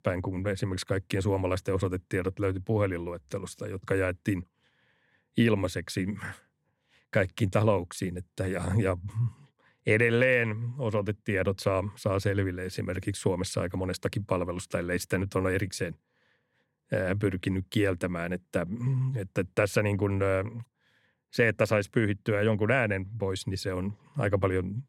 kun esimerkiksi kaikkien suomalaisten osoitetiedot löytyi puhelinluettelusta, jotka jaettiin ilmaiseksi kaikkiin talouksiin, että ja, ja edelleen osoitetiedot saa, saa, selville esimerkiksi Suomessa aika monestakin palvelusta, ellei sitä nyt ole erikseen pyrkinyt kieltämään, että, että tässä niin kuin se, että saisi pyyhittyä jonkun äänen pois, niin se on aika paljon